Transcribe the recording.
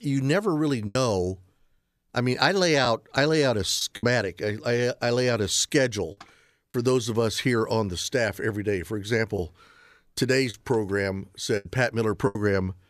uh, you never really know I mean I lay out I lay out a schematic I, I, I lay out a schedule for those of us here on the staff every day for example today's program said pat miller program